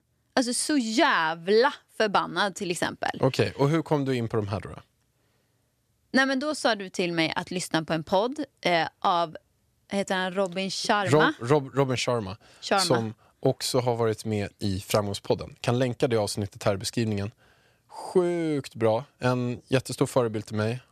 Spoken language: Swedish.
Alltså så jävla förbannad till exempel. Okej, okay, och hur kom du in på de här då? Nej men då sa du till mig att lyssna på en podd eh, av, heter han, Robin Sharma? Rob, Rob, Robin Sharma, som också har varit med i Framgångspodden. Kan länka dig avsnittet här i beskrivningen. Sjukt bra. En jättestor förebild till mig.